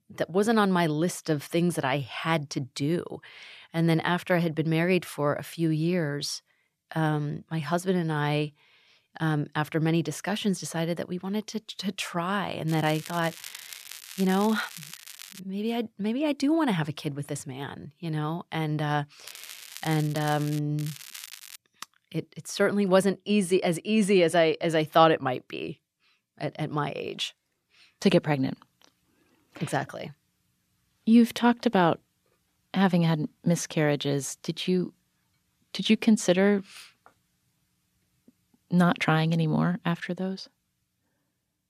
that wasn't on my list of things that I had to do. And then after I had been married for a few years, um, my husband and I. Um, after many discussions decided that we wanted to, to try and that i thought you know maybe i maybe i do want to have a kid with this man you know and uh, and um it it certainly wasn't easy as easy as i as i thought it might be at, at my age to get pregnant exactly you've talked about having had miscarriages did you did you consider Not trying anymore after those?